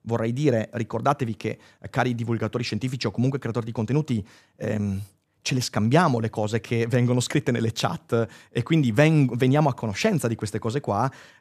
vorrei dire, ricordatevi che cari divulgatori scientifici o comunque creatori di contenuti. Ehm, ce le scambiamo le cose che vengono scritte nelle chat, e quindi ven- veniamo a conoscenza di queste cose qua,